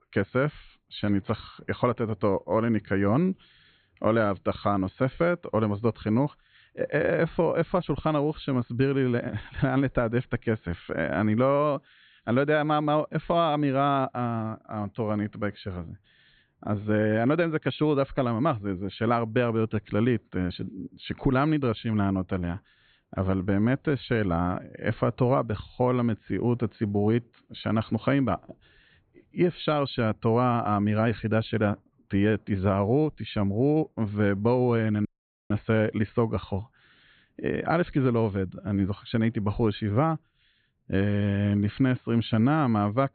כסף שאני צריך, יכול לתת אותו או לניקיון, או להבטחה נוספת, או למוסדות חינוך. אה, אה, איפה, איפה השולחן ערוך שמסביר לי לאן לתעדף את הכסף? אה, אני לא... אני לא יודע מה, מה, איפה האמירה התורנית בהקשר הזה. אז אני לא יודע אם זה קשור דווקא לממח, זו שאלה הרבה הרבה יותר כללית, ש, שכולם נדרשים לענות עליה, אבל באמת שאלה, איפה התורה בכל המציאות הציבורית שאנחנו חיים בה? אי אפשר שהתורה, האמירה היחידה שלה תהיה, תיזהרו, תישמרו, ובואו ננסה לסוג אחור. א', כי זה לא עובד. אני זוכר כשאני הייתי בחור ישיבה, Uh, לפני 20 שנה